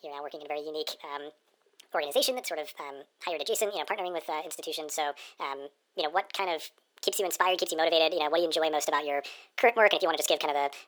you're now working in a very unique um, organization that's sort of um, higher ed adjacent, you know, partnering with uh, institutions. So, um, you know, what kind of keeps you inspired keeps you motivated you know what do you enjoy most about your current work and if you want to just give kind of the,